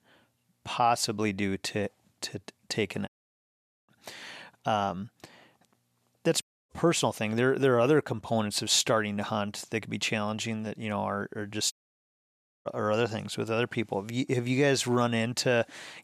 possibly do to? to take an Um, that's personal thing. There, there are other components of starting to hunt that could be challenging that, you know, are, are just or other things with other people. Have you, have you guys run into